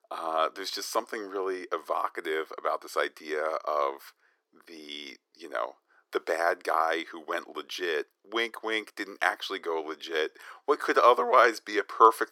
Uh, there's just something really evocative about this idea of the you know the bad guy who went legit wink wink didn't actually go legit what could otherwise be a